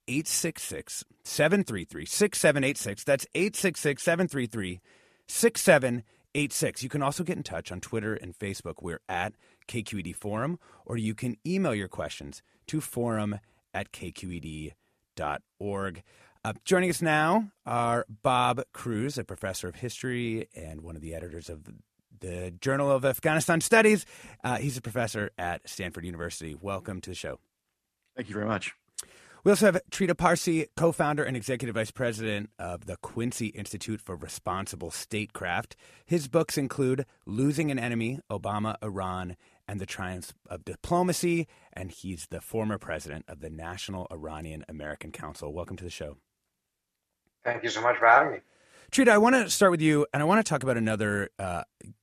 866 733 6786. That's 866 733 6786. You can also get in touch on Twitter and Facebook. We're at KQED Forum, or you can email your questions to Forum at KQED Dot org. Uh, joining us now are Bob Cruz, a professor of history and one of the editors of the, the Journal of Afghanistan Studies. Uh, he's a professor at Stanford University. Welcome to the show. Thank you very much. We also have Trita Parsi, co founder and executive vice president of the Quincy Institute for Responsible Statecraft. His books include Losing an Enemy, Obama, Iran. And the triumphs of diplomacy. And he's the former president of the National Iranian American Council. Welcome to the show. Thank you so much for having me. Trita, I want to start with you. And I want to talk about another uh,